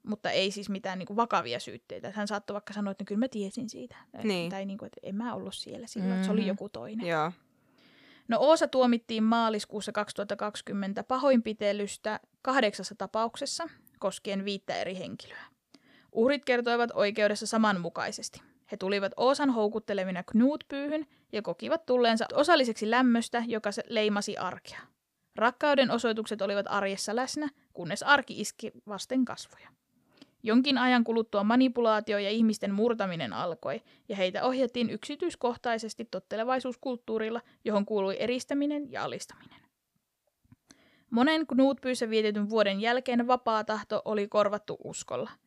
Mutta ei siis mitään niin kuin vakavia syytteitä. Hän saattoi vaikka sanoa, että kyllä mä tiesin siitä. Niin. Tai niin kuin, että en mä ollut siellä silloin, että mm-hmm. se oli joku toinen. Ja. No Oosa tuomittiin maaliskuussa 2020 pahoinpitelystä kahdeksassa tapauksessa koskien viittä eri henkilöä. Uhrit kertoivat oikeudessa samanmukaisesti. He tulivat Oosan houkuttelevina knuutpyyhyn ja kokivat tulleensa osalliseksi lämmöstä, joka leimasi arkea. Rakkauden osoitukset olivat arjessa läsnä, kunnes arki iski vasten kasvoja. Jonkin ajan kuluttua manipulaatio ja ihmisten murtaminen alkoi, ja heitä ohjattiin yksityiskohtaisesti tottelevaisuuskulttuurilla, johon kuului eristäminen ja alistaminen. Monen knut pyysä vietetyn vuoden jälkeen vapaa tahto oli korvattu uskolla.